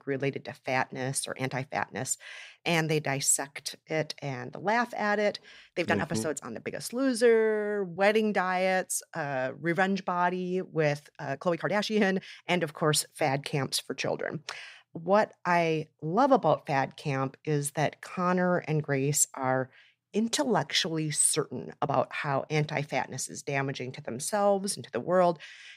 related to fatness or anti-fatness and they dissect it and laugh at it they've done mm-hmm. episodes on the biggest loser wedding diets uh, revenge body with chloe uh, kardashian and of course fad camps for children what i love about fad camp is that connor and grace are intellectually certain about how anti-fatness is damaging to themselves and to the world